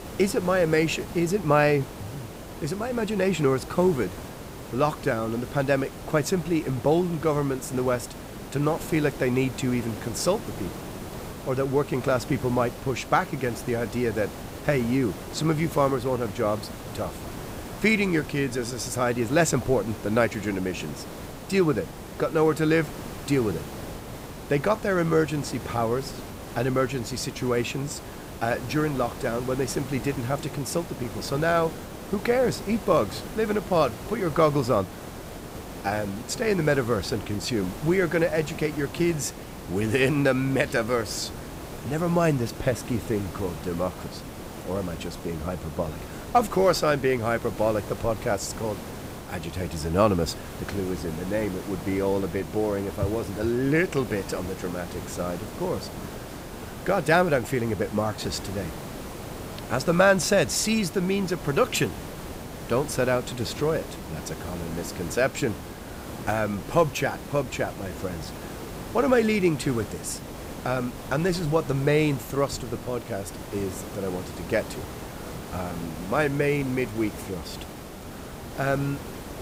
is it, my ama- is, it my, is it my imagination or is covid? the lockdown and the pandemic quite simply emboldened governments in the west to not feel like they need to even consult the people or that working class people might push back against the idea that, hey, you, some of you farmers won't have jobs, tough. feeding your kids as a society is less important than nitrogen emissions. deal with it. got nowhere to live? deal with it they got their emergency powers and emergency situations uh, during lockdown when they simply didn't have to consult the people so now who cares eat bugs live in a pod put your goggles on and stay in the metaverse and consume we are going to educate your kids within the metaverse. And never mind this pesky thing called democracy or am i just being hyperbolic of course i'm being hyperbolic the podcast's called. Agitator anonymous. The clue is in the name. It would be all a bit boring if I wasn't a little bit on the dramatic side, of course. God damn it! I'm feeling a bit Marxist today. As the man said, seize the means of production. Don't set out to destroy it. That's a common misconception. Um, pub chat, pub chat, my friends. What am I leading to with this? Um, and this is what the main thrust of the podcast is that I wanted to get to. Um, my main midweek thrust. Um,